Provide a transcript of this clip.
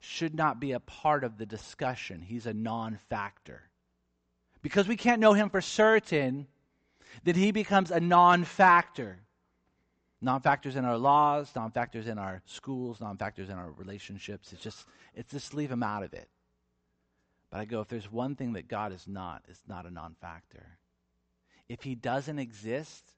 should not be a part of the discussion he's a non factor because we can't know him for certain that he becomes a non factor non factors in our laws non factors in our schools non factors in our relationships it's just it's just leave him out of it but i go if there's one thing that god is not it's not a non factor if he doesn't exist